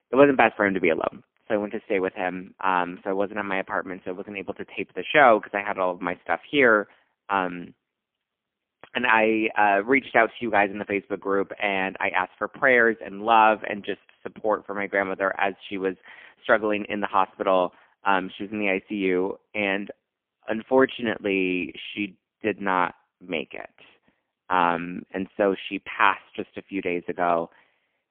it wasn't best for him to be alone. So I went to stay with him. Um, so I wasn't at my apartment. So I wasn't able to tape the show because I had all of my stuff here. Um, and I uh, reached out to you guys in the Facebook group and I asked for prayers and love and just support for my grandmother as she was struggling in the hospital. Um, she was in the ICU. And unfortunately, she did not make it. Um, and so she passed just a few days ago.